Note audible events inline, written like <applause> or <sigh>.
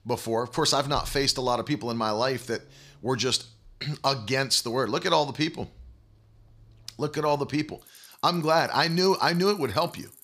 before of course i've not faced a lot of people in my life that were just <clears throat> against the word look at all the people look at all the people i'm glad i knew i knew it would help you